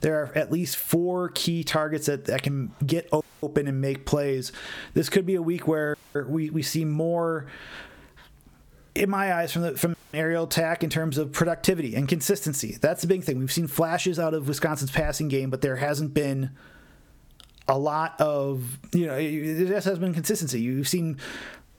there are at least four key targets that, that can get open and make plays. This could be a week where we, we see more in my eyes from the from aerial attack in terms of productivity and consistency. That's the big thing. We've seen flashes out of Wisconsin's passing game, but there hasn't been a lot of you know, it just has been consistency. You've seen